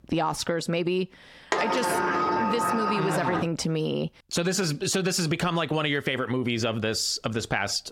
the Oscars maybe. I just this movie was mm. everything to me. So this is so this has become like one of your favorite movies of this of this past